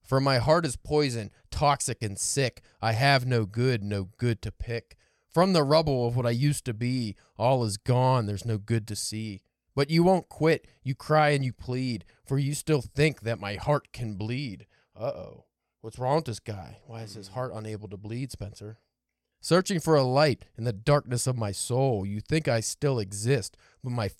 For my heart is poison, toxic and sick. I have no good, no good to pick. From the rubble of what I used to be, all is gone, there's no good to see. But you won't quit, you cry and you plead, for you still think that my heart can bleed. Uh oh, what's wrong with this guy? Why is his heart unable to bleed, Spencer? Searching for a light in the darkness of my soul, you think I still exist, but my